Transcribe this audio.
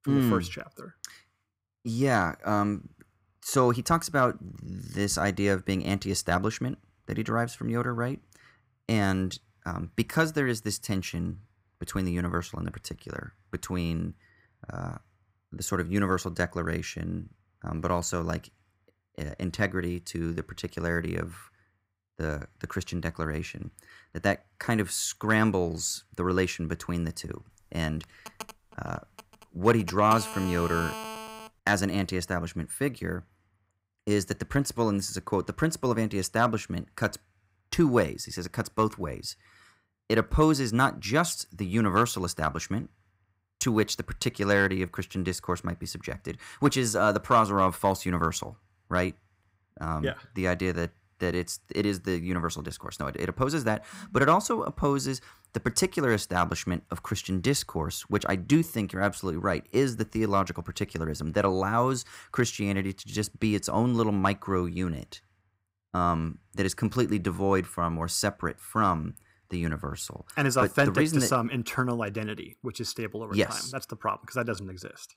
from mm. the first chapter. Yeah, um, so he talks about this idea of being anti-establishment that he derives from Yoder, right? And um, because there is this tension between the universal and the particular, between uh, the sort of universal declaration, um, but also like uh, integrity to the particularity of the the Christian declaration, that that kind of scrambles the relation between the two, and uh, what he draws from Yoder. As an anti establishment figure, is that the principle, and this is a quote the principle of anti establishment cuts two ways. He says it cuts both ways. It opposes not just the universal establishment to which the particularity of Christian discourse might be subjected, which is uh, the prozer of false universal, right? Um, yeah. The idea that. That it's, it is the universal discourse. No, it, it opposes that, but it also opposes the particular establishment of Christian discourse, which I do think you're absolutely right, is the theological particularism that allows Christianity to just be its own little micro unit um, that is completely devoid from or separate from the universal. And is authentic the to that- some internal identity, which is stable over yes. time. That's the problem, because that doesn't exist.